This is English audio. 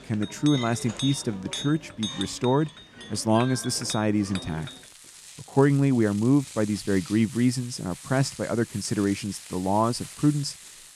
can the true and lasting peace of the Church be restored as long as the society is intact. Accordingly, we are moved by these very grieved reasons and are pressed by other considerations that the laws of prudence